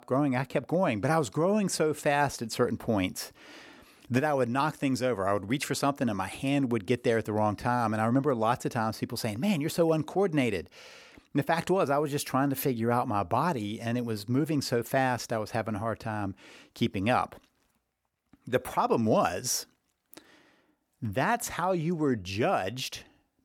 growing, I kept going. But I was growing so fast at certain points that I would knock things over. I would reach for something, and my hand would get there at the wrong time. And I remember lots of times people saying, Man, you're so uncoordinated. The fact was, I was just trying to figure out my body and it was moving so fast, I was having a hard time keeping up. The problem was, that's how you were judged